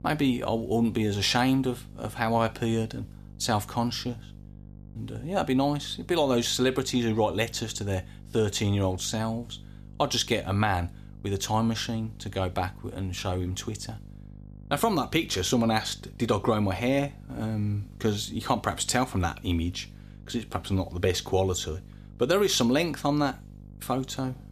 maybe I wouldn't be as ashamed of, of how I appeared and self conscious. And uh, yeah, that would be nice. It'd be like those celebrities who write letters to their 13 year old selves. I'd just get a man with a time machine to go back and show him Twitter. Now from that picture someone asked did I grow my hair because um, you can't perhaps tell from that image because it's perhaps not the best quality but there is some length on that photo